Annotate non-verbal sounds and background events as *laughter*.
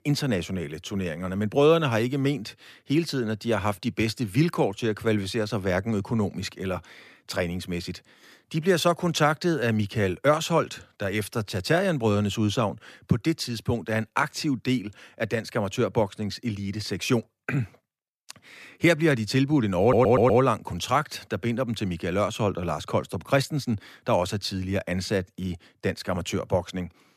internationale turneringer, men brødrene har ikke ment hele tiden, at de har haft de bedste vilkår til at kvalificere sig hverken økonomisk eller træningsmæssigt. De bliver så kontaktet af Michael Ørsholt, der efter Tartarian brødrenes udsagn på det tidspunkt er en aktiv del af Dansk Amatørboksnings elite sektion. *tryk* Her bliver de tilbudt en overlang kontrakt, der binder dem til Michael Ørsholt og Lars Koldstrup Kristensen, der også er tidligere ansat i Dansk Amatørboksning.